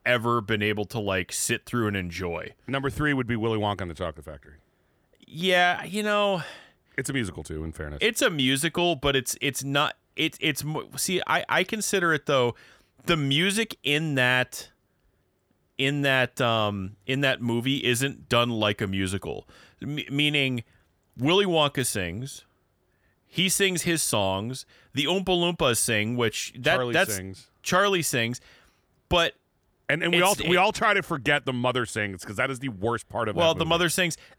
ever been able to like sit through and enjoy. Number three would be Willy Wonka on the Chocolate Factory. Yeah, you know, it's a musical too. In fairness, it's a musical, but it's it's not it's it's see, I I consider it though the music in that. In that um, in that movie isn't done like a musical, M- meaning Willy Wonka sings, he sings his songs, the Oompa Loompas sing, which that, Charlie that's, sings. Charlie sings, but and, and we all it, we all try to forget the mother sings because that is the worst part of. it. Well, that the movie. mother sings.